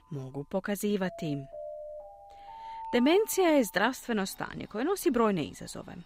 mogu pokazivati. Demencija je zdravstveno stanje koje nosi brojne izazove.